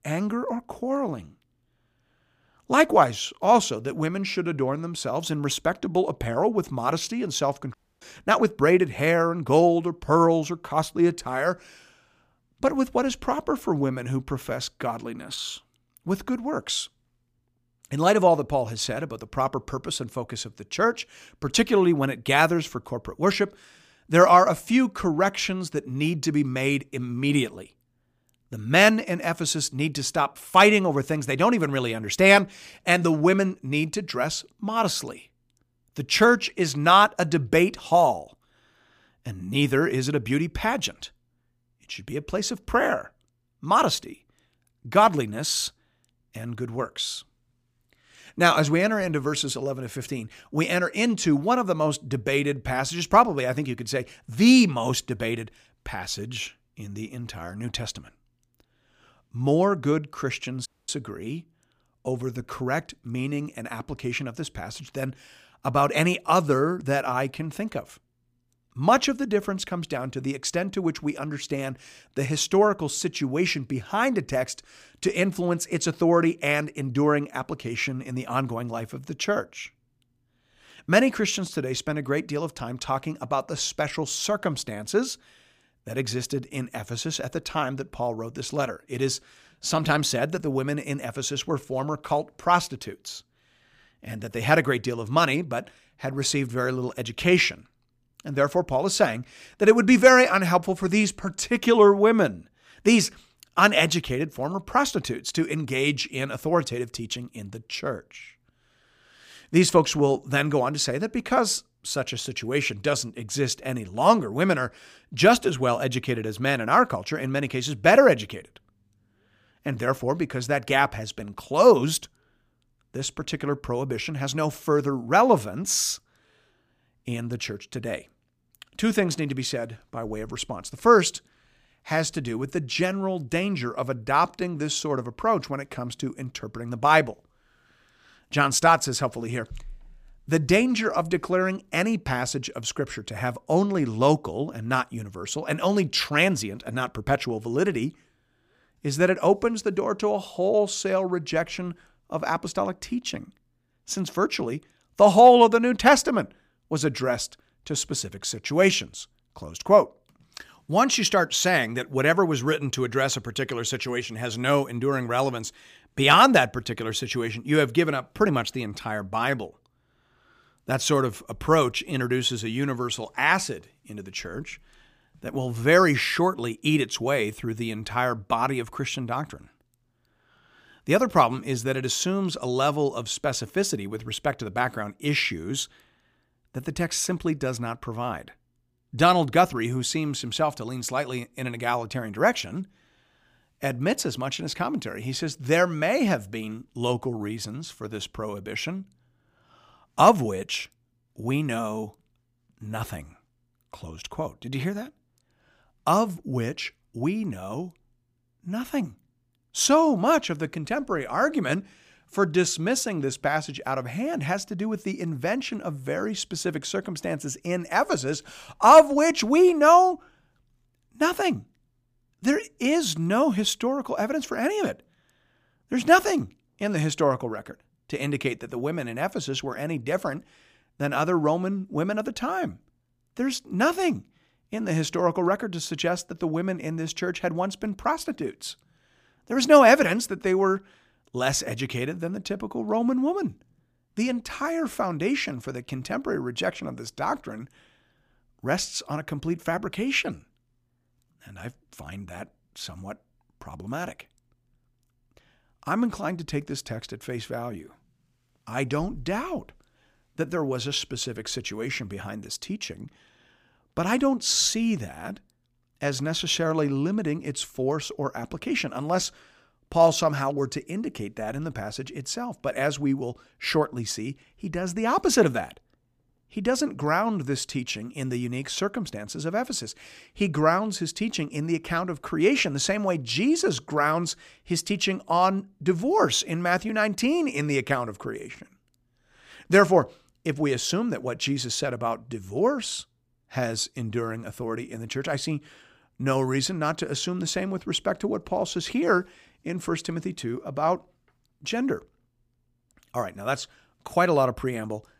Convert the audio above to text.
anger or quarreling. Likewise, also, that women should adorn themselves in respectable apparel with modesty and self control, not with braided hair and gold or pearls or costly attire, but with what is proper for women who profess godliness, with good works. In light of all that Paul has said about the proper purpose and focus of the church, particularly when it gathers for corporate worship, there are a few corrections that need to be made immediately. The men in Ephesus need to stop fighting over things they don't even really understand, and the women need to dress modestly. The church is not a debate hall, and neither is it a beauty pageant. It should be a place of prayer, modesty, godliness, and good works. Now, as we enter into verses 11 to 15, we enter into one of the most debated passages, probably, I think you could say, the most debated passage in the entire New Testament. More good Christians disagree over the correct meaning and application of this passage than about any other that I can think of. Much of the difference comes down to the extent to which we understand the historical situation behind a text to influence its authority and enduring application in the ongoing life of the church. Many Christians today spend a great deal of time talking about the special circumstances that existed in Ephesus at the time that Paul wrote this letter. It is sometimes said that the women in Ephesus were former cult prostitutes and that they had a great deal of money but had received very little education. And therefore, Paul is saying that it would be very unhelpful for these particular women, these uneducated former prostitutes, to engage in authoritative teaching in the church. These folks will then go on to say that because such a situation doesn't exist any longer, women are just as well educated as men in our culture, in many cases, better educated. And therefore, because that gap has been closed, this particular prohibition has no further relevance in the church today. Two things need to be said by way of response. The first has to do with the general danger of adopting this sort of approach when it comes to interpreting the Bible. John Stott says, helpfully here, the danger of declaring any passage of Scripture to have only local and not universal, and only transient and not perpetual validity, is that it opens the door to a wholesale rejection of apostolic teaching, since virtually the whole of the New Testament was addressed. To specific situations. Closed quote. Once you start saying that whatever was written to address a particular situation has no enduring relevance beyond that particular situation, you have given up pretty much the entire Bible. That sort of approach introduces a universal acid into the church that will very shortly eat its way through the entire body of Christian doctrine. The other problem is that it assumes a level of specificity with respect to the background issues. That the text simply does not provide. Donald Guthrie, who seems himself to lean slightly in an egalitarian direction, admits as much in his commentary. He says, There may have been local reasons for this prohibition of which we know nothing. Closed quote. Did you hear that? Of which we know nothing. So much of the contemporary argument. For dismissing this passage out of hand has to do with the invention of very specific circumstances in Ephesus of which we know nothing. There is no historical evidence for any of it. There's nothing in the historical record to indicate that the women in Ephesus were any different than other Roman women of the time. There's nothing in the historical record to suggest that the women in this church had once been prostitutes. There is no evidence that they were. Less educated than the typical Roman woman. The entire foundation for the contemporary rejection of this doctrine rests on a complete fabrication. And I find that somewhat problematic. I'm inclined to take this text at face value. I don't doubt that there was a specific situation behind this teaching, but I don't see that as necessarily limiting its force or application, unless. Paul somehow were to indicate that in the passage itself. But as we will shortly see, he does the opposite of that. He doesn't ground this teaching in the unique circumstances of Ephesus. He grounds his teaching in the account of creation, the same way Jesus grounds his teaching on divorce in Matthew 19 in the account of creation. Therefore, if we assume that what Jesus said about divorce has enduring authority in the church, I see no reason not to assume the same with respect to what paul says here in 1st timothy 2 about gender. all right now that's quite a lot of preamble